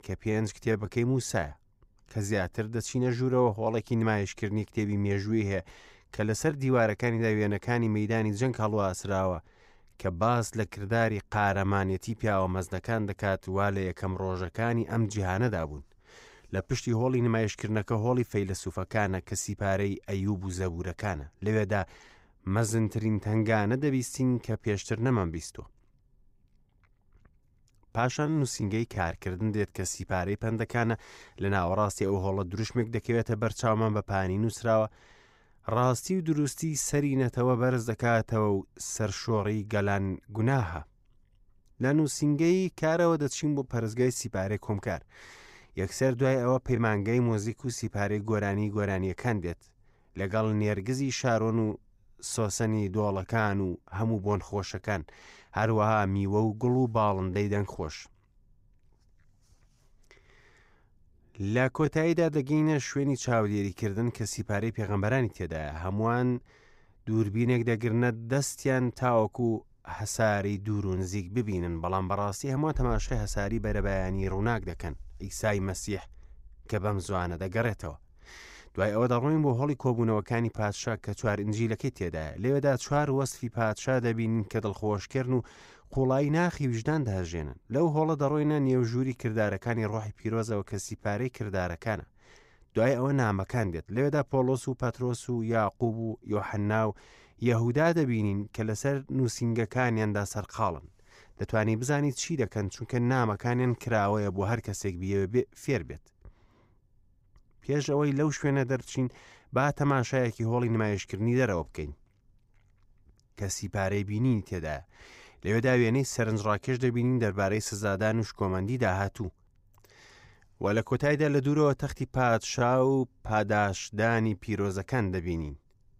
کە پێنج کتێبەکەی موسا، کە زیاتر دەچینە ژوورەوە حوڵێکی نمایشکردنی کتێبی مێژوویی ه کە لەسەر دیوارەکانی داوێنەکانی مەدانانی جنگ کاڵ ئاسراوە. باس لە کردار قارەمانەتی پیاوە مەزدەکان دەکات وا یەکەم ڕۆژەکانی ئەم جیهانەدابوون. لە پشتی هۆڵی نمایشکردەکە هۆڵی فە لە سووفەکانە کەسی پارەی ئەیوب و زەبورەکانە لوێدا مەزنترین تنگانە دەویستین کە پێشتر نەمەم بیستۆ. پاشان نووسنگی کارکردن دێت کە سیپارەی پندەکانە لە ناوەڕاستی ئەو هۆڵە دروشمێک دەکەوێتە بەرچاووم بە پانی نووسراوە، ڕاستی و درروستی سریینەتەوە بەرز دەکاتەوە و سەرشۆڕی گەلان گوناها لان و سنگیی کارەوە دەچین بۆ پەرزگای سیپارەی کۆمکار یەکسەر دوای ئەوە پەیماگەی مۆزیک و سیپارەی گۆرانی گۆرانیەکان دێت لەگەڵ نێرگزی شارۆن و سۆسەنی دوڵەکان و هەموو بۆن خۆشەکان هەروەها میوه و گوڵ و باڵنددە دەنخۆش لە کۆتاییدا دەگەینە شوێنی چاودێریکردن کە سیپاری پێغمبەرانی تێدا هەمووان دوربینێک دەگرنە دەستیان تاوکو و هەساری دوورونزیک ببینن بەڵام بەڕاستی هەموو تەماشە هەساری بەرەبایانی ڕوووناک دەکەن. ئیسای مەسیە کە بەم جوانە دەگەێتەوە. ای ئەوەدا ڕوین بۆ هەڵی کبوونەوەەکانی پاتشا کە چوارئنجیلەکەی تێدا لێێدا چوار وەسفی پادشا دەبین کە دڵخۆشکردن و قۆڵایاخی وژدان دەهژێنن. لەو هەۆڵدەڕوینە نوژوری کردارەکانی ڕاحی پیرۆزەوە کە سیپارەی کردارەکانە. دوای ئەوە نامەکان دێت لێدا پۆلۆس و پاتۆسو یاقوب و یحننااو یههودا دەبینین کە لەسەر نوسینگەکانیانداسەرقاڵن. دەتانی بزانیت چی دەکەن چونکەن نامەکانیان کرااوەیە بۆ هەر کەسێک فێ بێت. ێژەوەەی لەو شوێنە دەرچین با تەماشایەکی هۆڵی نمایشکردنی دەراو بکەین کەسی پارەی بینین تێدا لەوێداوێنەی سەرنجڕاکش دەبیین دەربارەی سەزادان و ش کۆمەندی داهاتوو وە لە کۆتای دەر لە دوورەوە تەختی پادشا و پاداشدانی پیرۆزەکان دەبینین